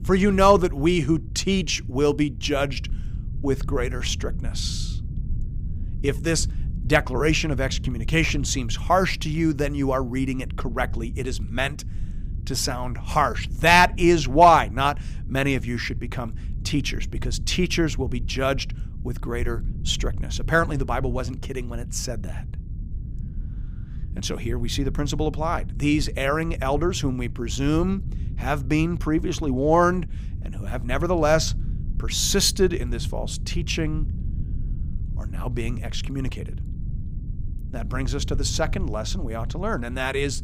for you know that we who teach will be judged with greater strictness. If this declaration of excommunication seems harsh to you, then you are reading it correctly. It is meant to sound harsh. That is why not many of you should become teachers, because teachers will be judged with greater strictness. Apparently, the Bible wasn't kidding when it said that. And so here we see the principle applied these erring elders, whom we presume have been previously warned and who have nevertheless persisted in this false teaching. Are now being excommunicated. That brings us to the second lesson we ought to learn, and that is